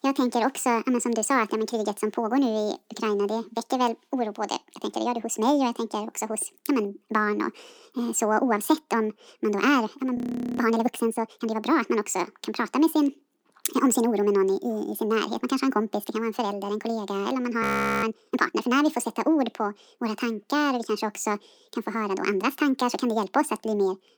jag tänker också, jag men, som du sa, att men, kriget som pågår nu i Ukraina, det väcker väl oro både, jag tänker, det gör det hos mig och jag tänker också hos men, barn och eh, så. Oavsett om man då är men, barn eller vuxen så kan det ju vara bra att man också kan prata med sin om sin oro med någon i, i, i sin närhet. Man kanske har en kompis, det kan vara en förälder, en kollega eller om man har en, en partner. För när vi får sätta ord på våra tankar och vi kanske också kan få höra då andras tankar så kan det hjälpa oss att bli mer